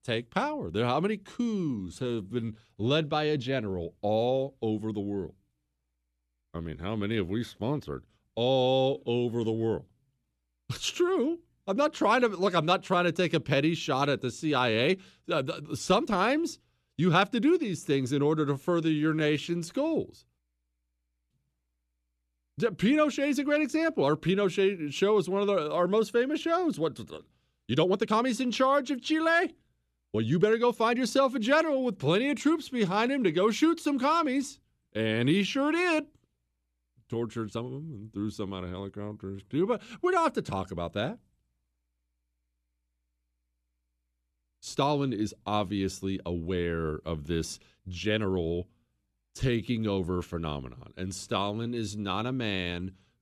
take power. There, how many coups have been led by a general all over the world? I mean, how many have we sponsored all over the world? That's true. I'm not trying to look, I'm not trying to take a petty shot at the CIA. Sometimes you have to do these things in order to further your nation's goals. Pinochet is a great example. Our Pinochet show is one of our most famous shows. What you don't want the commies in charge of Chile? Well, you better go find yourself a general with plenty of troops behind him to go shoot some commies, and he sure did. Tortured some of them and threw some out of helicopters too. But we don't have to talk about that. Stalin is obviously aware of this general. Taking over phenomenon. And Stalin is not a man